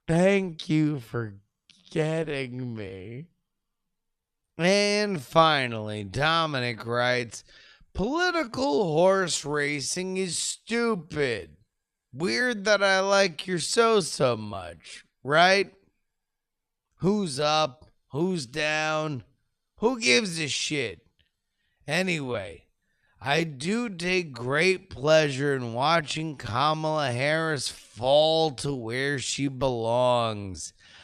Thank you for getting me. And finally, Dominic writes, "Political horse racing is stupid. Weird that I like your so so much, right? Who's up? Who's down? Who gives a shit? Anyway, I do take great pleasure in watching Kamala Harris fall to where she belongs.